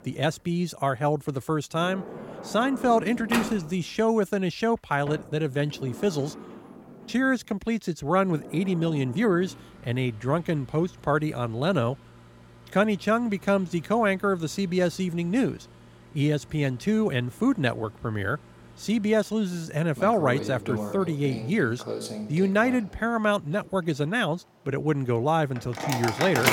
The ESPYS are held for the first time. Seinfeld introduces the show within a show pilot that eventually fizzles. Cheers completes its run with 80 million viewers and a drunken post party on Leno. Connie Chung becomes the co anchor of the CBS Evening News, ESPN2, and Food Network premiere. CBS loses NFL rights after 38 years. The United Paramount Network is announced, but it wouldn't go live until two years later.